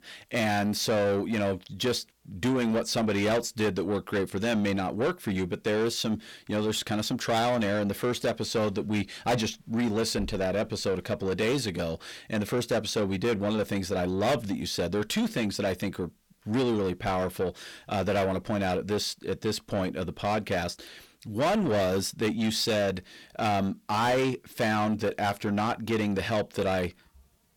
And so, you know, just doing what somebody else did that worked great for them may not work for you, but there is some, you know, there's kind of some trial and error. In the first episode that we, I just re-listened to that episode a couple of days ago. And the first episode we did, one of the things that I love that you said, there are two things that I think are really, really powerful uh, that I want to point out at this, at this point of the podcast. One was that you said, um, I found that after not getting the help that I